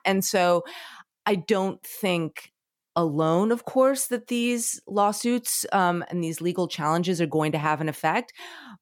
and so I don't think alone, of course, that these lawsuits um, and these legal challenges are going to have an effect.